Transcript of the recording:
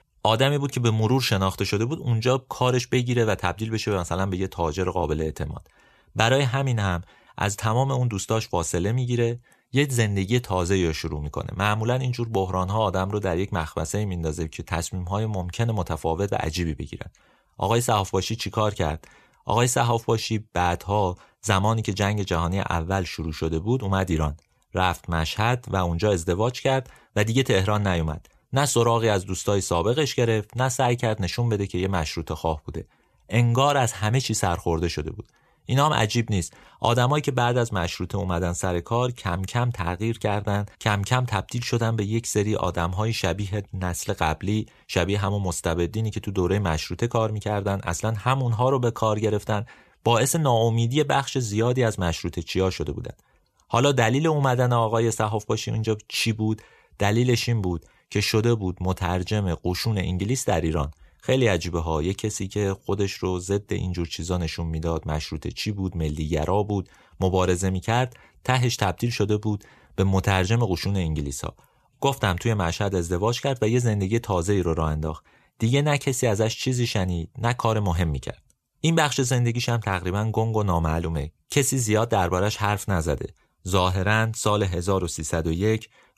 آدمی بود که به مرور شناخته شده بود اونجا کارش بگیره و تبدیل بشه به مثلا به یه تاجر قابل اعتماد برای همین هم از تمام اون دوستاش فاصله میگیره یه زندگی تازه یا شروع میکنه معمولا اینجور بحران ها آدم رو در یک مخمسه میندازه که تصمیم های ممکن متفاوت و عجیبی بگیرن آقای صحاف چیکار چی کار کرد؟ آقای صحاف بعدها زمانی که جنگ جهانی اول شروع شده بود اومد ایران رفت مشهد و اونجا ازدواج کرد و دیگه تهران نیومد نه سراغی از دوستای سابقش گرفت نه سعی کرد نشون بده که یه مشروط خواه بوده انگار از همه چی سرخورده شده بود اینام هم عجیب نیست آدمایی که بعد از مشروطه اومدن سر کار کم کم تغییر کردند کم کم تبدیل شدن به یک سری آدم های شبیه نسل قبلی شبیه همون مستبدینی که تو دوره مشروطه کار میکردن اصلا همونها رو به کار گرفتن باعث ناامیدی بخش زیادی از مشروطه چیا شده بودن حالا دلیل اومدن آقای صحاف باشی اونجا چی بود؟ دلیلش این بود که شده بود مترجم قشون انگلیس در ایران خیلی عجیبه ها یه کسی که خودش رو ضد اینجور چیزا نشون میداد مشروط چی بود ملیگرها بود مبارزه میکرد تهش تبدیل شده بود به مترجم قشون انگلیس ها گفتم توی مشهد ازدواج کرد و یه زندگی تازه ای رو راه انداخت دیگه نه کسی ازش چیزی شنید نه کار مهم میکرد این بخش زندگیشم تقریبا گنگ و نامعلومه کسی زیاد دربارش حرف نزده ظاهرا سال 1301